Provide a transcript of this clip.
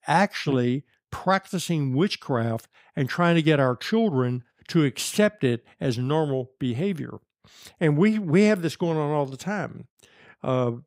actually practicing witchcraft and trying to get our children to accept it as normal behavior and we we have this going on all the time uh,